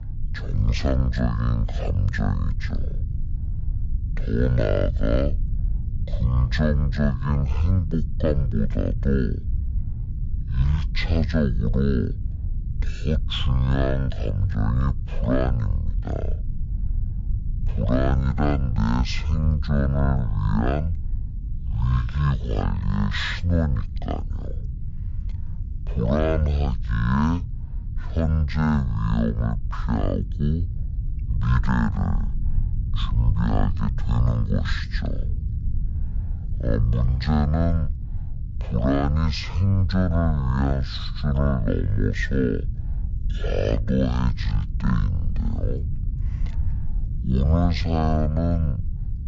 정상적인 감정이죠. 더 나아가 긍정적인 행복감보다도 일차적으로 더 중요한 감정이 불안입니다. 불안이란 내 생존을 위한 위기 관리의 신호니까요. 불안하기에 현재 위험을 피하고 미래를 준비하게 되는 것이죠. 문제는 불안이 생존을 위한 수준을 넘어서 과도해질 때인데요. 오늘 사연은